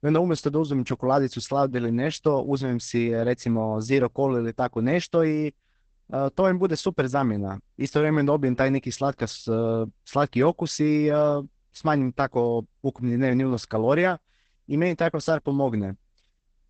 Onda umjesto da uzmem čokoladicu slad ili nešto, uzmem si recimo zero call ili tako nešto i uh, to im bude super zamjena. Isto vrijeme dobijem taj neki slatkas, uh, slatki okus i uh, smanjim tako ukupni dnevni unos kalorija i meni takav star pomogne.